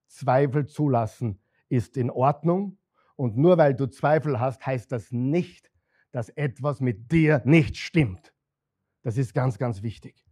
Zweifel zulassen ist in Ordnung. Und nur weil du Zweifel hast, heißt das nicht, dass etwas mit dir nicht stimmt. Das ist ganz, ganz wichtig.